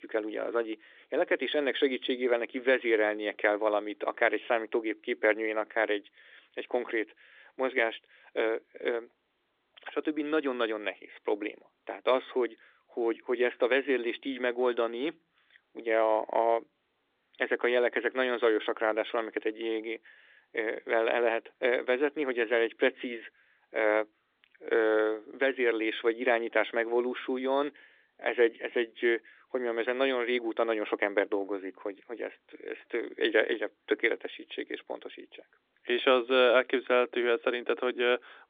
el ugye az agyi jeleket, és ennek segítségével neki vezérelnie kell valamit, akár egy számítógép képernyőjén, akár egy, egy konkrét mozgást. Ö, ö, stb. nagyon-nagyon nehéz probléma. Tehát az, hogy, hogy, hogy ezt a vezérlést így megoldani, ugye a, a, ezek a jelek, nagyon zajosak, ráadásul amiket egy égével el lehet vezetni, hogy ezzel egy precíz vezérlés vagy irányítás megvalósuljon, ez egy, ez egy, hogy mondjam, ez nagyon régóta nagyon sok ember dolgozik, hogy, hogy ezt, ezt egyre, egyre tökéletesítsék és pontosítsák. És az elképzelhető hogy szerinted, hogy